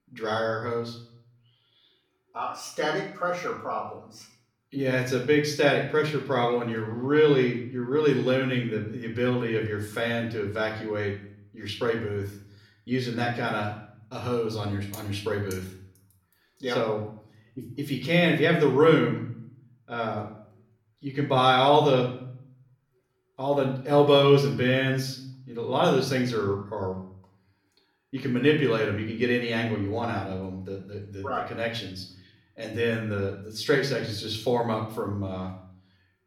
dryer hose. Uh, static pressure problems. Yeah, it's a big static pressure problem and you're really you're really limiting the, the ability of your fan to evacuate your spray booth using that kind of a hose on your on your spray booth. Yeah. So if, if you can, if you have the room, uh you can buy all the all the elbows and bends. You know, a lot of those things are are you can manipulate them, you can get any angle you want out of them, the the, the, right. the connections. And then the, the straight sections just form up from uh,